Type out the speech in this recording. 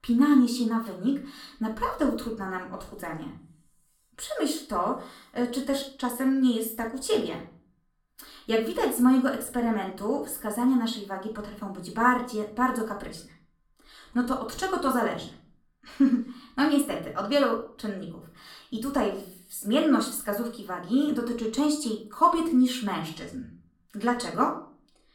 się na wynik, naprawdę utrudnia nam odchudzanie. Przemyśl to, czy też czasem nie jest tak u Ciebie. Jak widać z mojego eksperymentu, wskazania naszej wagi potrafią być bardziej, bardzo kapryśne. No to od czego to zależy? No niestety, od wielu czynników. I tutaj zmienność wskazówki wagi dotyczy częściej kobiet niż mężczyzn. Dlaczego?